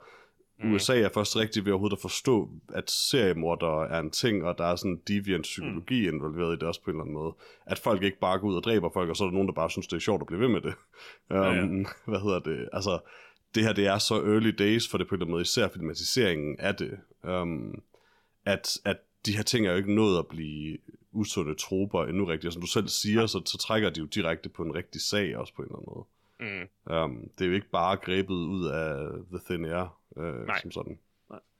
Mm. USA er først rigtig ved overhovedet at forstå, at seriemordere er en ting, og der er sådan en deviant psykologi mm. involveret i det også på en eller anden måde. At folk ikke bare går ud og dræber folk, og så er der nogen, der bare synes, det er sjovt at blive ved med det. Ja, ja. Hvad hedder det? Altså, det her, det er så early days for det på en eller anden måde, især filmatiseringen af det. Um, at, at de her ting er jo ikke nået at blive usunde troper endnu rigtigt. som du selv siger, så, så trækker de jo direkte på en rigtig sag også på en eller anden måde. Mm. Um, det er jo ikke bare grebet ud af The Thin Air uh, Nej. Som sådan.